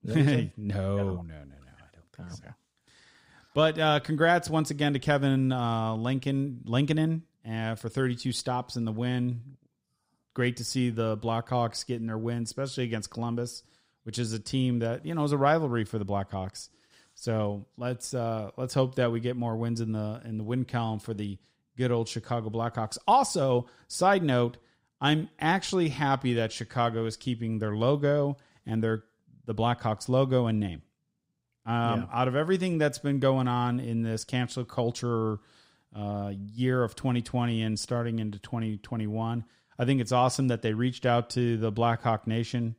no, no no no no i don't think oh, so yeah. but uh, congrats once again to kevin uh, lincoln lincoln uh, for 32 stops in the win great to see the blackhawks getting their win especially against columbus which is a team that, you know, is a rivalry for the Blackhawks. So let's, uh, let's hope that we get more wins in the, in the win column for the good old Chicago Blackhawks. Also, side note, I'm actually happy that Chicago is keeping their logo and their the Blackhawks' logo and name. Um, yeah. Out of everything that's been going on in this cancel culture uh, year of 2020 and starting into 2021, I think it's awesome that they reached out to the Blackhawk nation.